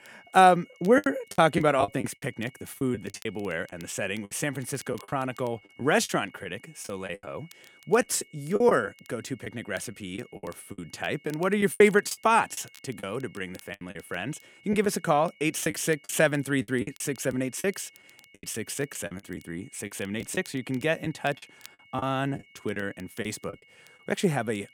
Um, we're talking about all things picnic, the food, the tableware, and the setting with San Francisco Chronicle restaurant critic Solejo. What's your go to picnic recipe or food type? And what are your favorite spots to go to bring the family or friends? You can give us a call, 866 733 6786. 866 733 6786. you can get in touch on Twitter and Facebook. We actually have a